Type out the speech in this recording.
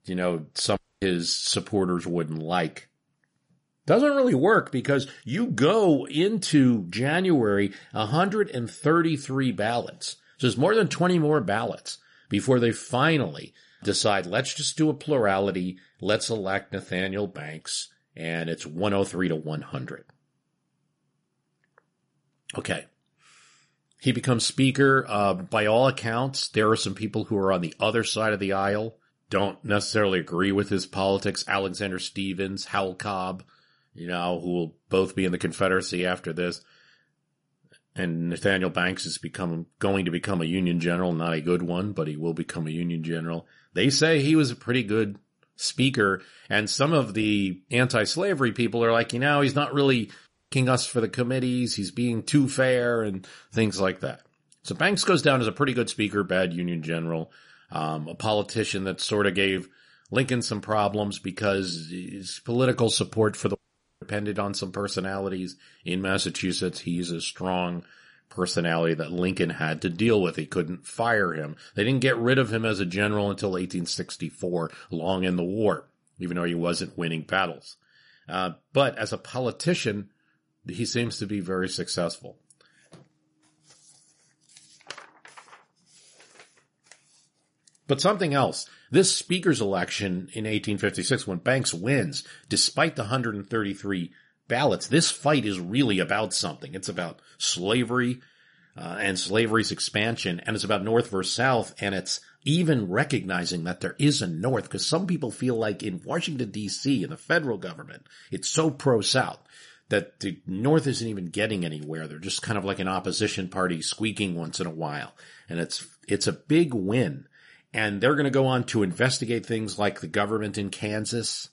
You know, some his supporters wouldn't like. Doesn't really work because you go into January 133 ballots. So there's more than 20 more ballots before they finally decide let's just do a plurality, let's elect Nathaniel Banks, and it's 103 to 100. Okay. He becomes speaker. Uh, by all accounts, there are some people who are on the other side of the aisle. Don't necessarily agree with his politics. Alexander Stevens, Hal Cobb, you know, who will both be in the Confederacy after this. And Nathaniel Banks is going to become a Union general, not a good one, but he will become a Union general. They say he was a pretty good speaker. And some of the anti slavery people are like, you know, he's not really picking us for the committees. He's being too fair and things like that. So Banks goes down as a pretty good speaker, bad Union general. Um, a politician that sort of gave Lincoln some problems because his political support for the depended on some personalities in Massachusetts. He's a strong personality that Lincoln had to deal with. He couldn't fire him. They didn't get rid of him as a general until 1864, long in the war, even though he wasn't winning battles. Uh, but as a politician, he seems to be very successful. But something else. This speaker's election in 1856, when Banks wins, despite the 133 ballots, this fight is really about something. It's about slavery uh, and slavery's expansion. And it's about North versus South. And it's even recognizing that there is a North. Because some people feel like in Washington, DC, in the federal government, it's so pro-south that the North isn't even getting anywhere. They're just kind of like an opposition party squeaking once in a while. And it's it's a big win. And they're going to go on to investigate things like the government in Kansas,